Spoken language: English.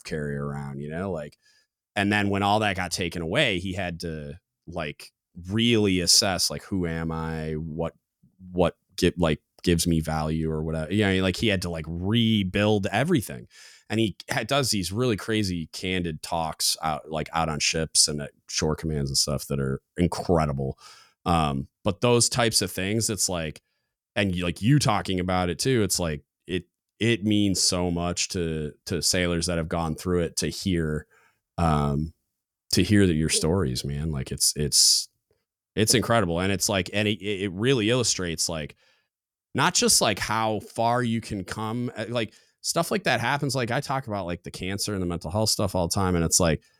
carrier around, you know? Like, and then when all that got taken away, he had to like really assess like, who am I? What, what get like gives me value or whatever? Yeah. You know, like, he had to like rebuild everything. And he does these really crazy candid talks, out like out on ships and at shore commands and stuff that are incredible. Um, But those types of things, it's like, and you, like you talking about it too, it's like it it means so much to to sailors that have gone through it to hear um, to hear that your stories, man. Like it's it's it's incredible, and it's like, and it, it really illustrates like not just like how far you can come, like stuff like that happens like i talk about like the cancer and the mental health stuff all the time and it's like